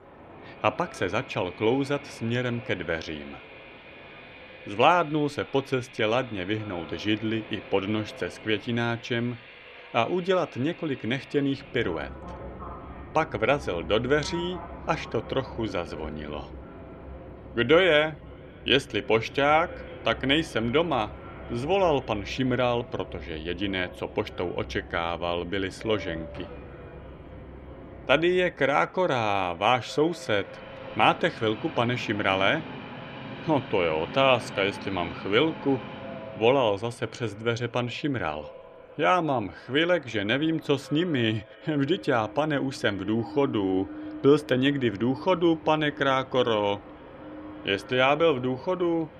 a pak se začal klouzat směrem ke dveřím. Zvládnul se po cestě ladně vyhnout židly i podnožce s květináčem a udělat několik nechtěných piruet. Pak vrazil do dveří, až to trochu zazvonilo. Kdo je? Jestli pošťák, tak nejsem doma, Zvolal pan Šimral, protože jediné, co poštou očekával, byly složenky. Tady je Krákorá, váš soused. Máte chvilku, pane Šimrale? No to je otázka, jestli mám chvilku, volal zase přes dveře pan Šimral. Já mám chvilek, že nevím, co s nimi. Vždyť já, pane, už jsem v důchodu. Byl jste někdy v důchodu, pane Krákoro? Jestli já byl v důchodu,